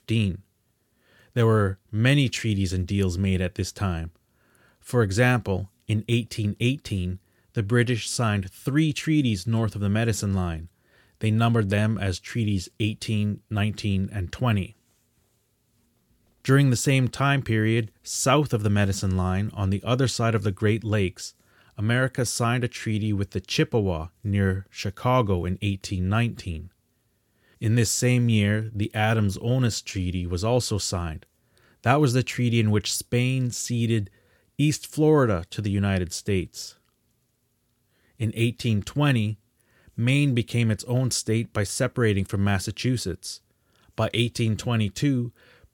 There were many treaties and deals made at this time. For example, in 1818, the British signed three treaties north of the Medicine Line. They numbered them as Treaties 18, 19, and 20. During the same time period, south of the Medicine Line, on the other side of the Great Lakes, America signed a treaty with the Chippewa near Chicago in 1819. In this same year, the Adams Onis Treaty was also signed. That was the treaty in which Spain ceded East Florida to the United States. In 1820, Maine became its own state by separating from Massachusetts. By 1822,